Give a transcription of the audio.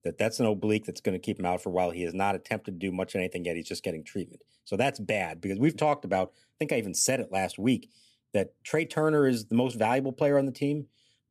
That that's an oblique that's going to keep him out for a while. He has not attempted to do much of anything yet. He's just getting treatment. So that's bad because we've talked about, I think I even said it last week, that Trey Turner is the most valuable player on the team,